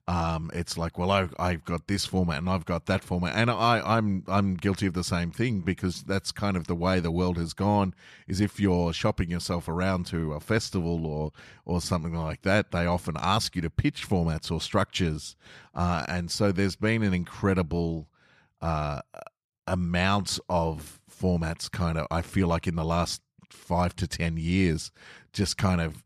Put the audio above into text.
Um, it's like well I've, I've got this format and I've got that format and I, I'm I'm guilty of the same thing because that's kind of the way the world has gone is if you're shopping yourself around to a festival or or something like that they often ask you to pitch formats or structures uh, and so there's been an incredible uh, amount of formats kind of I feel like in the last five to ten years just kind of